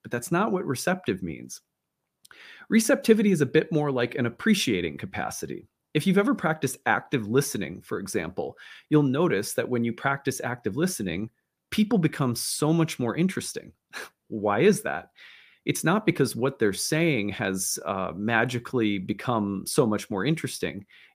but that's not what receptive means. Receptivity is a bit more like an appreciating capacity. If you've ever practiced active listening, for example, you'll notice that when you practice active listening, people become so much more interesting. Why is that? It's not because what they're saying has uh, magically become so much more interesting.